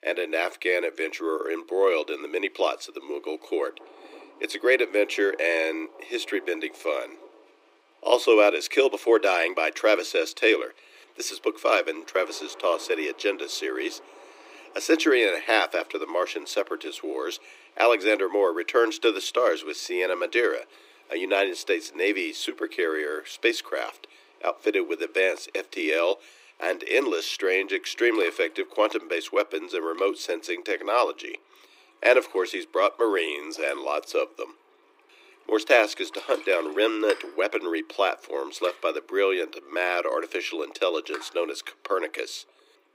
and an afghan adventurer embroiled in the many plots of the mughal court. it's a great adventure and history bending fun also out is kill before dying by travis s taylor this is book five in travis's City agenda series a century and a half after the martian separatist wars alexander moore returns to the stars with sienna madeira. A United States Navy supercarrier spacecraft outfitted with advanced FTL and endless strange, extremely effective quantum-based weapons and remote sensing technology. And of course, he's brought Marines, and lots of them. Moore's task is to hunt down remnant weaponry platforms left by the brilliant, mad artificial intelligence known as Copernicus,